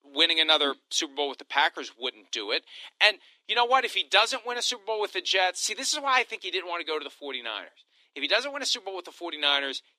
Winning another Super Bowl with the Packers wouldn't do it. And you know what? If he doesn't win a Super Bowl with the Jets, see, this is why I think he didn't want to go to the 49ers. If he doesn't win a Super Bowl with the 49ers,